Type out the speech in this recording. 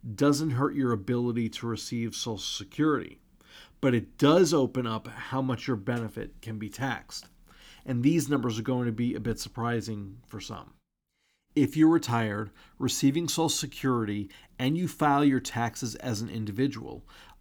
doesn't hurt your ability to receive Social Security. But it does open up how much your benefit can be taxed. And these numbers are going to be a bit surprising for some. If you're retired, receiving Social Security, and you file your taxes as an individual,